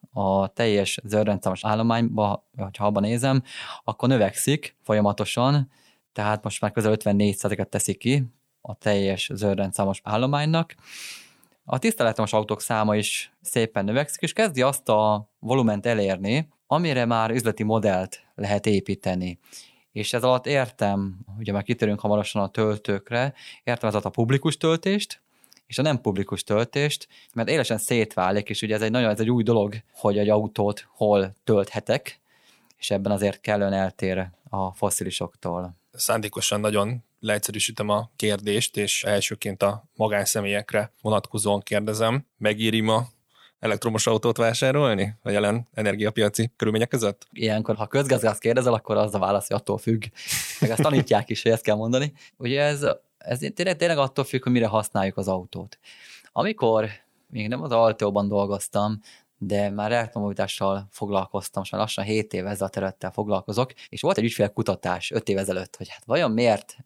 a teljes zöldrendszámos állományba, ha abban nézem, akkor növekszik folyamatosan, tehát most már közel 54 százalékat teszik ki a teljes zöldrendszámos állománynak. A tiszteletemos autók száma is szépen növekszik, és kezdi azt a volument elérni, amire már üzleti modellt lehet építeni. És ez alatt értem, ugye már kitörünk hamarosan a töltőkre, értem ez alatt a publikus töltést, és a nem publikus töltést, mert élesen szétválik, és ugye ez egy nagyon ez egy új dolog, hogy egy autót hol tölthetek, és ebben azért kellően eltér a fosszilisoktól. Szándékosan nagyon leegyszerűsítem a kérdést, és elsőként a magánszemélyekre vonatkozóan kérdezem. Megéri a elektromos autót vásárolni a jelen energiapiaci körülmények között? Ilyenkor, ha közgazgász kérdezel, akkor az a válasz, hogy attól függ. Meg azt tanítják is, hogy ezt kell mondani. Ugye ez ez tényleg, tényleg, attól függ, hogy mire használjuk az autót. Amikor még nem az Alteóban dolgoztam, de már elektromobilitással foglalkoztam, most már lassan 7 év ezzel a területtel foglalkozok, és volt egy ügyfélkutatás 5 év ezelőtt, hogy hát vajon miért